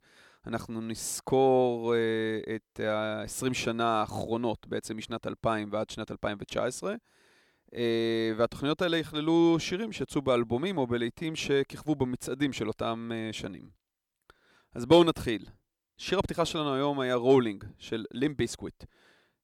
אנחנו נסקור את ה-20 שנה האחרונות, בעצם משנת 2000 ועד שנת 2019, והתוכניות האלה יכללו שירים שיצאו באלבומים או בלעיתים שכיכבו במצעדים של אותם שנים. אז בואו נתחיל. שיר הפתיחה שלנו היום היה רולינג, של לים ביסקוויט.